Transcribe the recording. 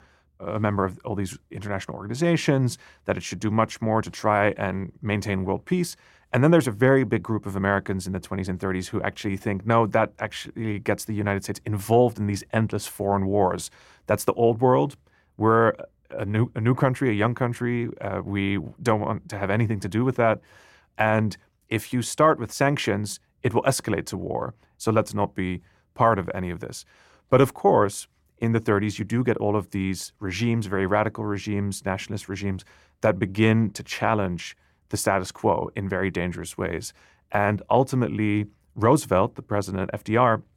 a member of all these international organizations. That it should do much more to try and maintain world peace. And then there's a very big group of Americans in the 20s and 30s who actually think, no, that actually gets the United States involved in these endless foreign wars. That's the old world. We're a new, a new country, a young country, uh, we don't want to have anything to do with that. and if you start with sanctions, it will escalate to war. so let's not be part of any of this. but of course, in the 30s, you do get all of these regimes, very radical regimes, nationalist regimes, that begin to challenge the status quo in very dangerous ways. and ultimately, roosevelt, the president of fdr,